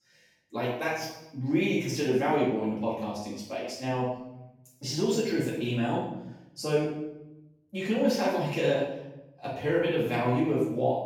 like that's really considered valuable in the podcasting space. Now, this is also true for email. So you can always have like a a pyramid of value of what